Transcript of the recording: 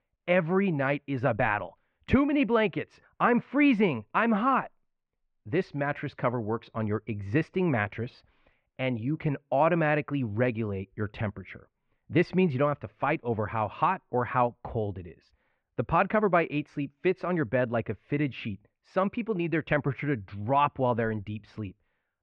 every night is a battle. Too many blankets, I'm freezing, I'm hot. This mattress cover works on your existing mattress and you can automatically regulate your temperature. This means you don't have to fight over how hot or how cold it is. The pod cover by 8sleep fits on your bed like a fitted sheet. Some people need their temperature to drop while they're in deep sleep.